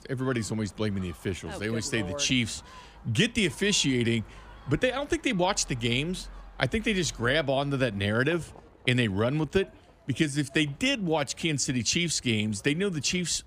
Everybody's always blaming the officials. Oh, they always Lord. say the Chiefs get the officiating, but they, I don't think they watch the games. I think they just grab onto that narrative and they run with it because if they did watch Kansas City Chiefs games, they know the Chiefs